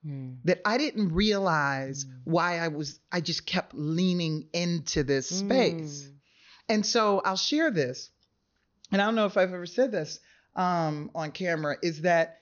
that I didn't realize mm. why I was. I just kept leaning into this space, mm. and so I'll share this. And I don't know if I've ever said this um, on camera. Is that